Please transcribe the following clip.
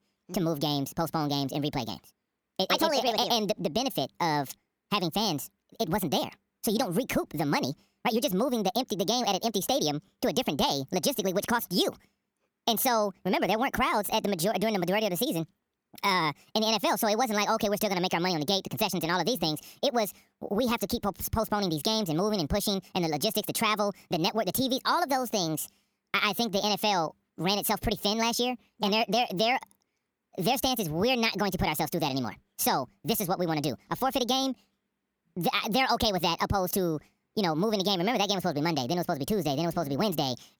to move games postpone games and replay games it, i it, totally it, agree it, with and, you and the, the benefit of having fans it wasn't there so you don't recoup the money right you're just moving the empty the game at an empty stadium to a different day logistically which costs you and so, remember, there weren't crowds at the major during the majority of the season uh, in the NFL. So it wasn't like okay, we're still going to make our money on the gate, the concessions, and all of these things. It was we have to keep postponing these games and moving and pushing, and the logistics, the travel, the network, the TVs, all of those things. I, I think the NFL ran itself pretty thin last year, yeah. and they're they're they're their stance is we're not going to put ourselves through that anymore so this is what we want to do a forfeited game they're okay with that opposed to you know moving the game remember that game was supposed to be monday then it was supposed to be tuesday then it was supposed to be wednesday